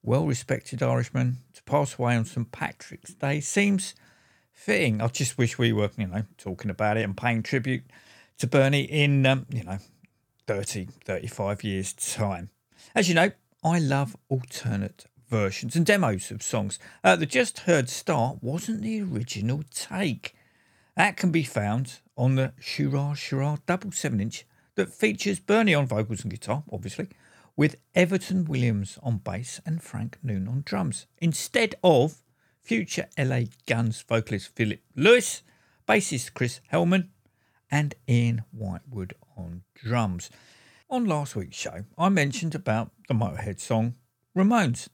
well respected Irishman to pass away on St Patrick's day seems Thing. I just wish we were, you know, talking about it and paying tribute to Bernie in, um, you know, 30, 35 years' time. As you know, I love alternate versions and demos of songs. Uh, the Just Heard Star wasn't the original take. That can be found on the Shura Shura Double Seven Inch that features Bernie on vocals and guitar, obviously, with Everton Williams on bass and Frank Noon on drums. Instead of Future LA Guns vocalist Philip Lewis, bassist Chris Hellman, and Ian Whitewood on drums. On last week's show, I mentioned about the Motorhead song Ramones